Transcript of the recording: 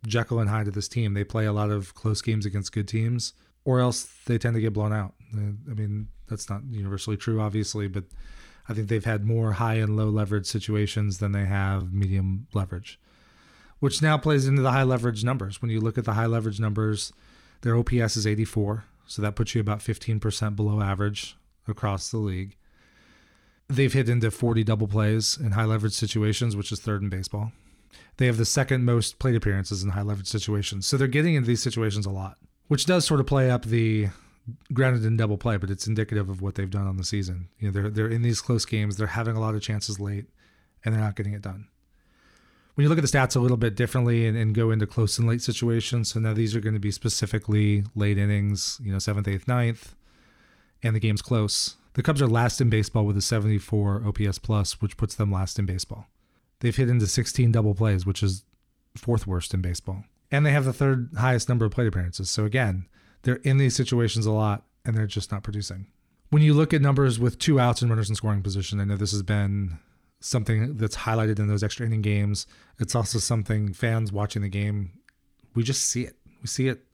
Jekyll and Hyde of this team. They play a lot of close games against good teams, or else they tend to get blown out. I mean, that's not universally true, obviously, but I think they've had more high and low leverage situations than they have medium leverage, which now plays into the high leverage numbers. When you look at the high leverage numbers, their OPS is 84. So that puts you about 15% below average across the league. They've hit into 40 double plays in high leverage situations, which is third in baseball. They have the second most plate appearances in high leverage situations. So they're getting into these situations a lot, which does sort of play up the. Granted, in double play, but it's indicative of what they've done on the season. You know, they're they're in these close games. They're having a lot of chances late, and they're not getting it done. When you look at the stats a little bit differently and, and go into close and late situations, so now these are going to be specifically late innings. You know, seventh, eighth, ninth, and the game's close. The Cubs are last in baseball with a 74 OPS plus, which puts them last in baseball. They've hit into 16 double plays, which is fourth worst in baseball, and they have the third highest number of plate appearances. So again. They're in these situations a lot and they're just not producing. When you look at numbers with two outs and runners in scoring position, I know this has been something that's highlighted in those extra inning games. It's also something fans watching the game, we just see it. We see it